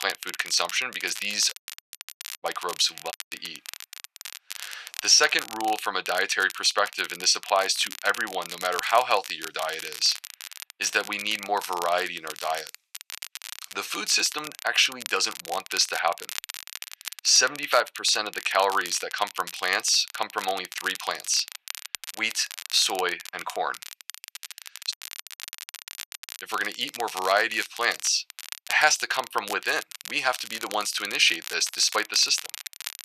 food consumption because these microbes love to eat. The second rule from a dietary perspective, and this applies to everyone no matter how healthy your diet is, is that we need more variety in our diet. The food system actually doesn't want this to happen. 75% of the calories that come from plants come from only three plants wheat, soy, and corn. if we're going to eat more variety of plants, it has to come from within. We have to be the ones to initiate this despite the system.